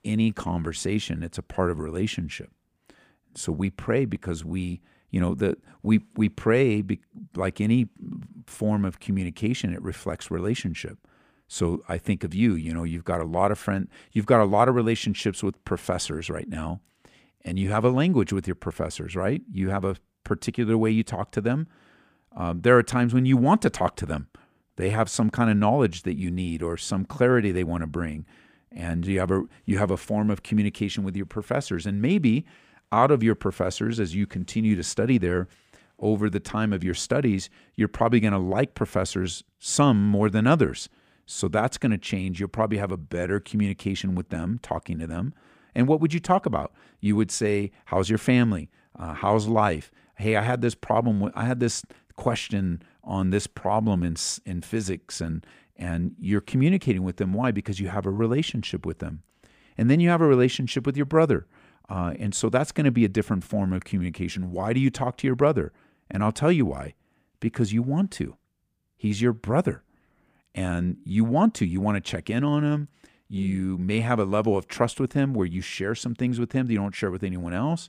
any conversation, it's a part of a relationship. So we pray because we, you know, the, we, we pray be, like any form of communication, it reflects relationship. So I think of you, you know, you've got a lot of friends, you've got a lot of relationships with professors right now and you have a language with your professors right you have a particular way you talk to them um, there are times when you want to talk to them they have some kind of knowledge that you need or some clarity they want to bring and you have a you have a form of communication with your professors and maybe out of your professors as you continue to study there over the time of your studies you're probably going to like professors some more than others so that's going to change you'll probably have a better communication with them talking to them And what would you talk about? You would say, "How's your family? Uh, How's life? Hey, I had this problem. I had this question on this problem in in physics, and and you're communicating with them why? Because you have a relationship with them, and then you have a relationship with your brother, Uh, and so that's going to be a different form of communication. Why do you talk to your brother? And I'll tell you why, because you want to. He's your brother, and you want to. You want to check in on him you may have a level of trust with him where you share some things with him that you don't share with anyone else